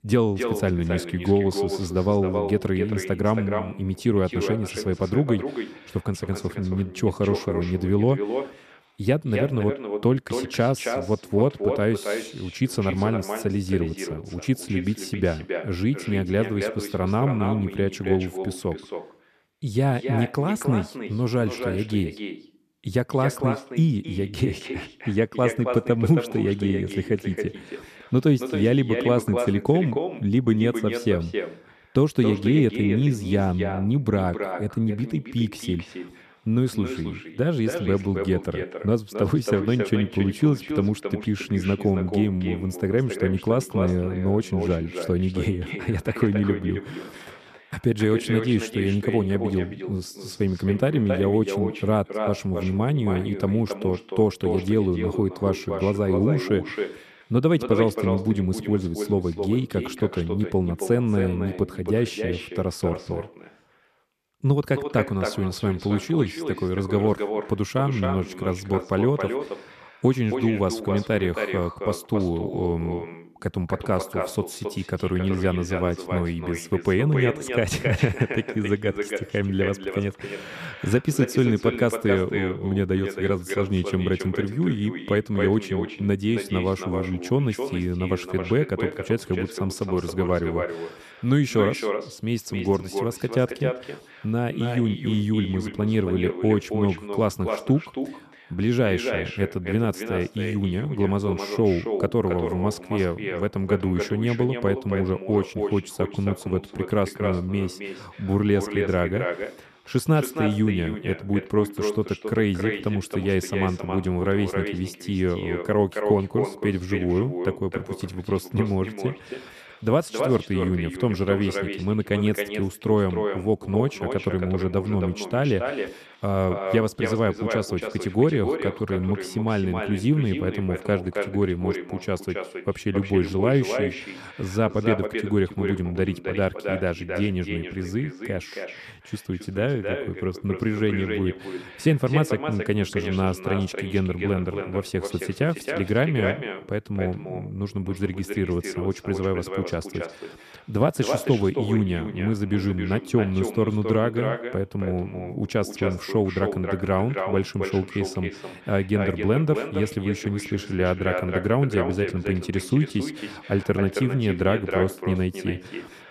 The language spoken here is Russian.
делал специально низкий голос и создавал гетероинстаграм, Инстаграм, имитируя отношения со своей подругой, что в конце концов ничего хорошего не довело. Я, наверное, вот только сейчас вот-вот пытаюсь учиться нормально социализироваться, учиться любить себя, жить, не оглядываясь по сторонам и не прячу голову в песок. Я не классный, но жаль, что я гей. Я классный и я гей. Я классный потому, что я гей, если хотите. Ну то есть я либо классный целиком, либо нет совсем. То, что я гей, это не изъян, не брак, это не битый пиксель. Ну и слушай, даже если бы я был гетеро, у нас бы с тобой все равно ничего не получилось, потому что ты пишешь незнакомым гейм в Инстаграме, что они классные, но очень жаль, что они геи, а я такое не люблю. Опять же, я очень надеюсь, что я никого не обидел своими комментариями. Я очень рад вашему вниманию и тому, что то, что я делаю, находит ваши глаза и уши. Но давайте, пожалуйста, не будем использовать слово «гей» как что-то неполноценное, неподходящее, второсортное. Ну вот как так у нас сегодня с вами получилось. Такой разговор по душам, немножечко разбор полетов. Очень жду вас в комментариях к посту, э, к этому подкасту в соцсети, которую нельзя называть, но и без VPN не отыскать. Такие загадки стихами для вас под конец. Записывать сольные подкасты мне дается гораздо сложнее, чем брать интервью, и поэтому я очень надеюсь на вашу вовлеченность и на ваш фидбэк, а то получается, как будто сам с собой разговариваю. Ну еще раз, с месяцем гордости вас, котятки. На июнь и июль мы запланировали очень много классных штук. Ближайшее — это 12 июня, гламазон-шоу, которого в Москве в этом году еще не было, поэтому уже очень хочется окунуться в эту прекрасную месь бурлеска и драга. 16 июня — это будет просто что-то крейзи, потому что я и Саманта будем в ровеснике вести караоке-конкурс, петь вживую, такое пропустить вы просто не можете. 24 июня в том же ровеснике мы наконец-таки устроим Вок Ночь, о которой мы уже давно мечтали. Я вас призываю поучаствовать в категориях, которые максимально инклюзивные, поэтому в каждой категории может поучаствовать вообще любой желающий. За победу в категориях мы будем дарить подарки и даже денежные призы кэш. Чувствуете, да, какое просто напряжение будет? Вся информация, конечно же, на страничке Gender Blender во всех соцсетях, в Телеграме, поэтому нужно будет зарегистрироваться. Очень призываю вас поучаствовать. 26 июня мы забежим на темную сторону Драга, поэтому участвуем в шоу Drag on the большим шоу-кейсом Gender Blender. Если вы еще не слышали о Drag on обязательно поинтересуйтесь. Альтернативнее драга просто не найти.